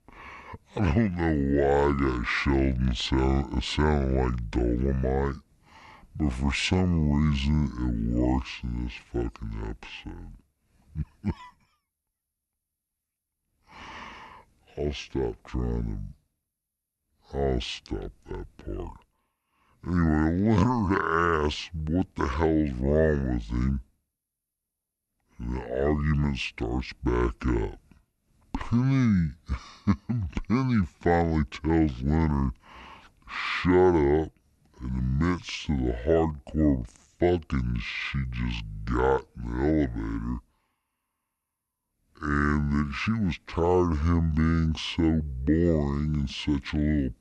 I don't know why I got Sheldon sound, sounding like Dolomite. But for some reason, it works in this fucking episode. I'll stop trying to... I'll stop that part. Anyway, Leonard asks what the hell is wrong with him. And the argument starts back up. Penny, Penny finally tells Leonard to shut up in the midst of the hardcore fuckings she just got in the elevator and that she was tired of him being so boring and such a little